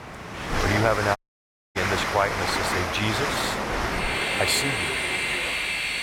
but you have an opportunity in this quietness to say, Jesus, I see you.